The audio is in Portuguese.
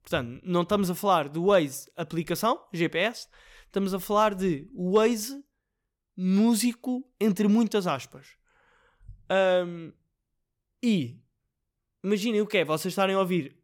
não estamos a falar do Waze Aplicação, GPS, estamos a falar de Waze Músico, entre muitas aspas. Um, e, imaginem o que é, vocês estarem a ouvir